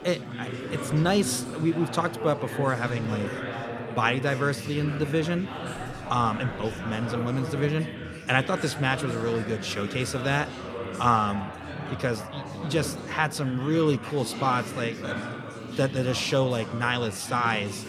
it. I, it's nice we have talked about before having like body diversity in the division, um, in both men's and women's division, and I thought this match was a really good showcase of that um, because y- you just had some really cool spots like that that just show like Nyla's size.